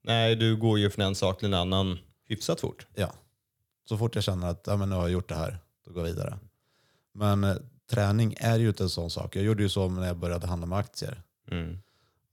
Nej, du går ju från en sak till en annan hyfsat fort. Ja, så fort jag känner att ja, men nu har jag har gjort det här, då går jag vidare. Men, Träning är ju inte en sån sak. Jag gjorde ju så när jag började handla med aktier. Mm.